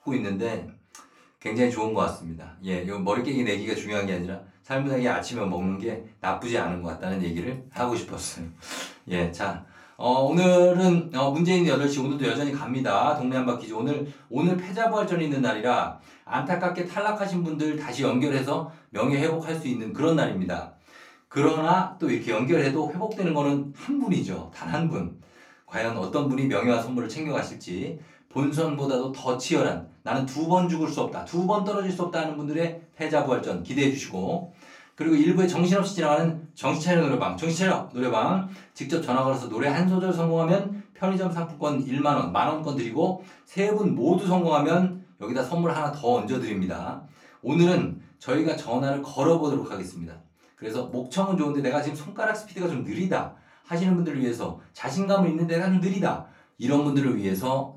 있는데 굉장히 좋은 것 같습니다. 예이 머리 깨기 내기가 중요한 게 아니라 삶은 달걀 아침에 먹는 게 나쁘지 않은 것 같다는 얘기를 하고 싶었어요. 예자 어~ 오늘은 어~ 문제 인는여시 오늘도 여전히 갑니다. 동네 한 바퀴 죠 오늘 오늘 패자부활전이 있는 날이라 안타깝게 탈락하신 분들 다시 연결해서 명예회복할 수 있는 그런 날입니다. 그러나 또 이렇게 연결해도 회복되는 거는 한 분이죠. 단한 분. 과연 어떤 분이 명예와 선물을 챙겨 가실지 본선보다도 더 치열한 나는 두번 죽을 수 없다 두번 떨어질 수 없다 하는 분들의 패자부활전 기대해 주시고 그리고 일부의 정신없이 지나가는 정신차려 노래방 정신차려 노래방 직접 전화 걸어서 노래 한 소절 성공하면 편의점 상품권 1만원 만원권 드리고 세분 모두 성공하면 여기다 선물 하나 더 얹어 드립니다 오늘은 저희가 전화를 걸어 보도록 하겠습니다 그래서 목청은 좋은데 내가 지금 손가락 스피드가 좀 느리다 하시는 분들을 위해서 자신감은 있는데 나는 좀 느리다 이런 분들을 위해서